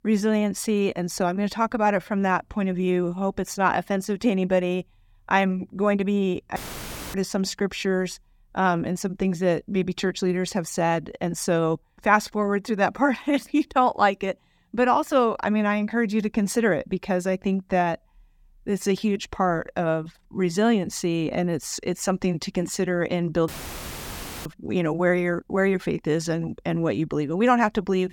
resiliency, and so I'm going to talk about it from that point of view. Hope it's not offensive to anybody. I'm going to be, to some scriptures um, and some things that maybe church leaders have said. And so fast forward through that part if you don't like it. But also, I mean I encourage you to consider it because I think that it's a huge part of resiliency and it's, it's something to consider in building of you know where your, where your faith is and, and what you believe. And we don't have to